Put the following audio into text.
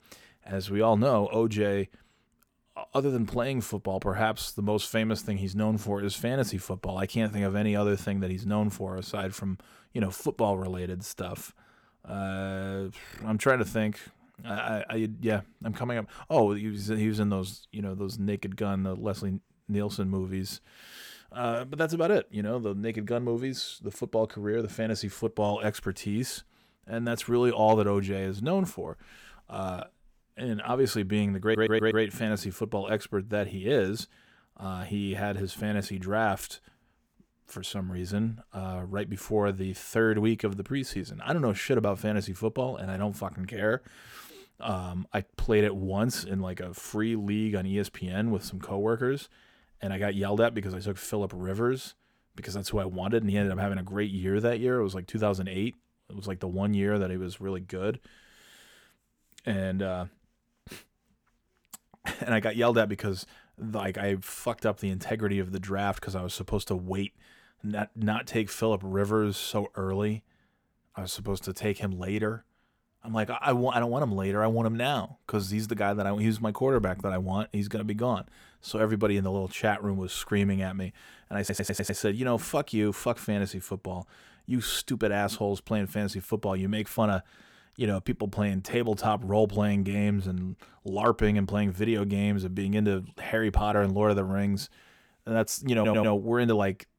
as we all know, o.j., other than playing football, perhaps the most famous thing he's known for is fantasy football. i can't think of any other thing that he's known for aside from, you know, football-related stuff. Uh, i'm trying to think. I-, I-, I yeah, i'm coming up. oh, he was-, he was in those, you know, those naked gun, the leslie, nielsen movies uh, but that's about it you know the naked gun movies the football career the fantasy football expertise and that's really all that oj is known for uh, and obviously being the great fantasy football expert that he is uh, he had his fantasy draft for some reason uh, right before the third week of the preseason i don't know shit about fantasy football and i don't fucking care um, i played it once in like a free league on espn with some coworkers and I got yelled at because I took Philip Rivers, because that's who I wanted. And he ended up having a great year that year. It was like two thousand eight. It was like the one year that he was really good. And uh, and I got yelled at because like I fucked up the integrity of the draft because I was supposed to wait, not not take Philip Rivers so early. I was supposed to take him later. I'm like, I, want, I don't want him later. I want him now because he's the guy that I He's my quarterback that I want. He's going to be gone. So everybody in the little chat room was screaming at me. And I said, you know, fuck you. Fuck fantasy football. You stupid assholes playing fantasy football. You make fun of, you know, people playing tabletop role playing games and LARPing and playing video games and being into Harry Potter and Lord of the Rings. And that's, you know, we're into like